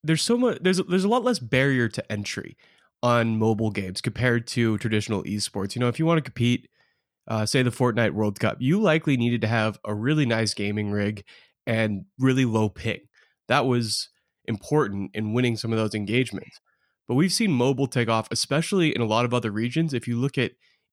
there's so much, there's there's a lot less barrier to entry on mobile games compared to traditional esports. You know, if you want to compete, uh, say the Fortnite World Cup, you likely needed to have a really nice gaming rig and really low ping. That was important in winning some of those engagements. But we've seen mobile take off, especially in a lot of other regions. If you look at